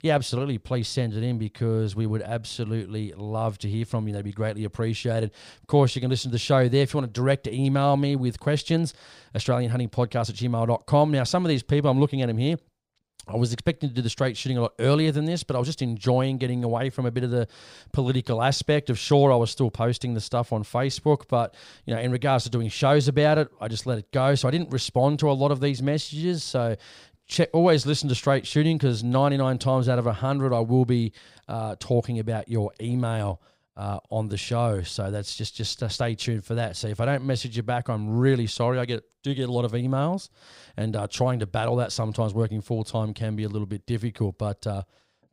yeah absolutely please send it in because we would absolutely love to hear from you they'd be greatly appreciated of course you can listen to the show there if you want to direct email me with questions australianhuntingpodcast.gmail.com. at gmail.com now some of these people i'm looking at them here i was expecting to do the straight shooting a lot earlier than this but i was just enjoying getting away from a bit of the political aspect of sure i was still posting the stuff on facebook but you know in regards to doing shows about it i just let it go so i didn't respond to a lot of these messages so check, always listen to straight shooting because 99 times out of 100 i will be uh, talking about your email uh, on the show so that's just just stay tuned for that so if I don't message you back I'm really sorry I get do get a lot of emails and uh, trying to battle that sometimes working full-time can be a little bit difficult but uh,